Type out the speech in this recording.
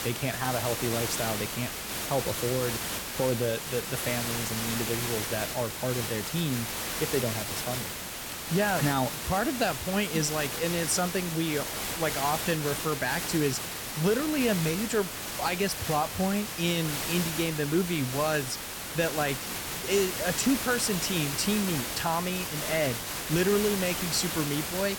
they can't have a healthy lifestyle they can't help afford for the, the the families and the individuals that are part of their team if they don't have this funding yeah now part of that point is like and it's something we like often refer back to is literally a major I guess plot point in Indie Game the Movie was that like a two person team team meet Tommy and Ed literally making Super Meat Boy